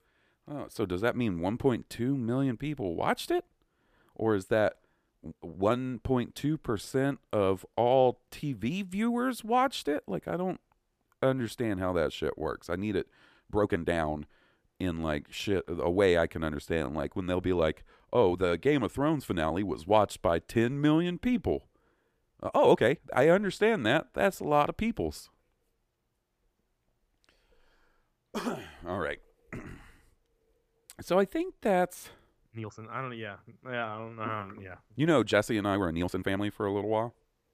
oh, so does that mean 1.2 million people watched it or is that 1.2% of all tv viewers watched it like i don't understand how that shit works i need it broken down in like shit, a way i can understand like when they'll be like oh the game of thrones finale was watched by 10 million people uh, oh okay i understand that that's a lot of people's all right so i think that's nielsen i don't yeah yeah i don't know yeah you know jesse and i were a nielsen family for a little while